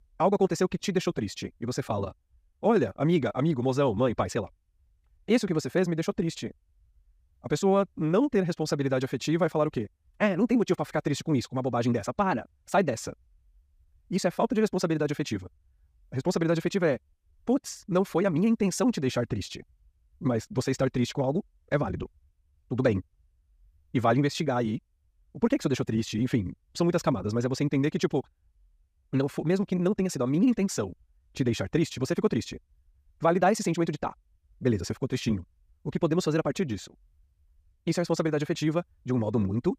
algo aconteceu que te deixou triste. E você fala: Olha, amiga, amigo, mozão, mãe, pai, sei lá, isso que você fez me deixou triste. A pessoa não ter responsabilidade afetiva é falar o quê? É, não tem motivo para ficar triste com isso, com uma bobagem dessa. Para! Sai dessa! Isso é falta de responsabilidade afetiva a responsabilidade efetiva é putz, não foi a minha intenção te deixar triste mas você estar triste com algo é válido tudo bem e vale investigar aí o porquê que isso deixou triste enfim, são muitas camadas mas é você entender que tipo não foi, mesmo que não tenha sido a minha intenção te deixar triste, você ficou triste vale dar esse sentimento de tá Beleza, você ficou tristinho. O que podemos fazer a partir disso? Isso é a responsabilidade afetiva, de um modo muito